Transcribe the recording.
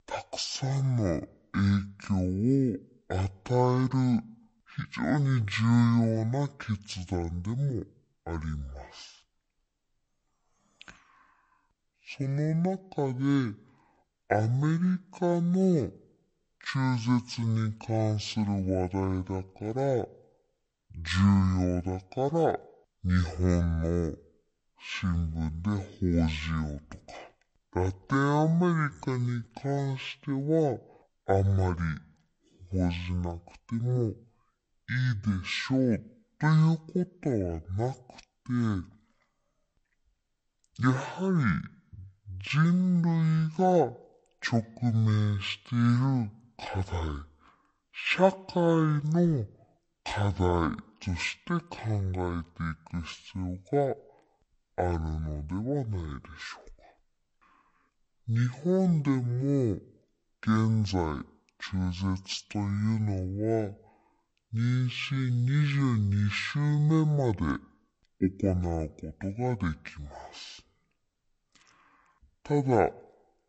たくさんの影響を与える非常に重要な決断でもあります。その中でアメリカの中絶に関する話題だから重要だから日本の新聞で報じようとかラテンアメリカに関してはあまり報じなくてもいいでしょうということはなくてやはり人類が直面している課題社会の課題として考えていいく必要があるのでではないでしょうか日本でも現在中絶というのは妊娠22週目ままでで行うことができますただ